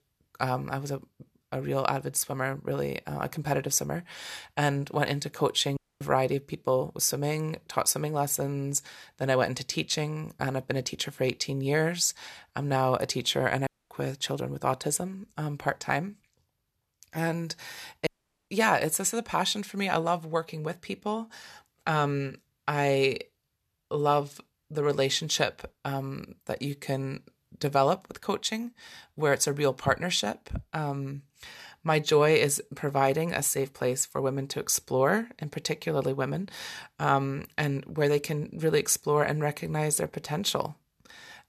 um, i was a a real avid swimmer, really uh, a competitive swimmer and went into coaching variety of people with swimming, taught swimming lessons. Then I went into teaching and I've been a teacher for 18 years. I'm now a teacher and with children with autism, um, part-time and it's, yeah, it's just a passion for me. I love working with people. Um, I love the relationship, um, that you can develop with coaching where it's a real partnership um, my joy is providing a safe place for women to explore and particularly women um, and where they can really explore and recognize their potential